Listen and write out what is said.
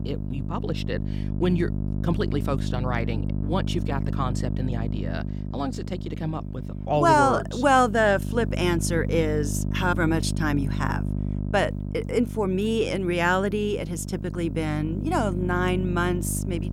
it, you published it, when you're completely focused on writing, once you've got the concept and the idea, how long does it take you to come up with all well, the words? Well, the flip answer is however much time you have. But and for me, in reality, it has typically been you know nine months, maybe